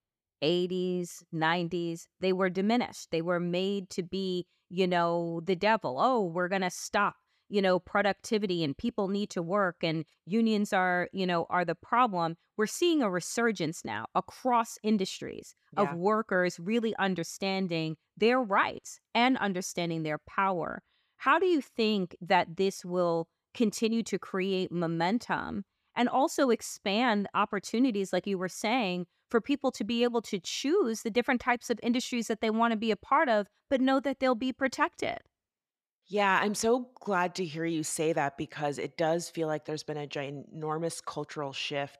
80s 90s they were diminished they were made to be you know the devil oh we're gonna stop you know productivity and people need to work and unions are you know are the problem we're seeing a resurgence now across industries yeah. of workers really understanding their rights and understanding their power how do you think that this will continue to create momentum and also expand opportunities like you were saying for people to be able to choose the different types of industries that they want to be a part of but know that they'll be protected yeah, I'm so glad to hear you say that because it does feel like there's been a ginormous cultural